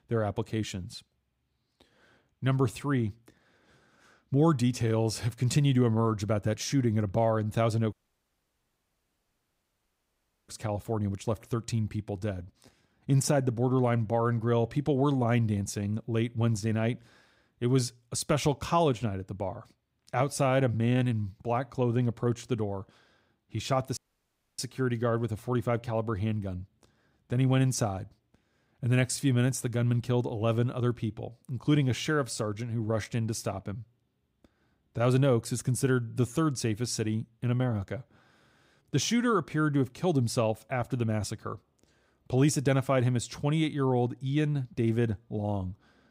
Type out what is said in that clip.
their applications. Number three. More details have continued to emerge about that shooting at a bar in Thousand Oaks, California, which left 13 people dead. Inside the borderline bar and grill, people were line dancing late Wednesday night. It was a special college night at the bar. Outside, a man in black clothing approached the door. He shot the security guard with a 45 caliber handgun then he went inside in the next few minutes the gunman killed 11 other people including a sheriff's sergeant who rushed in to stop him thousand oaks is considered the third safest city in america the shooter appeared to have killed himself after the massacre police identified him as 28-year-old ian david long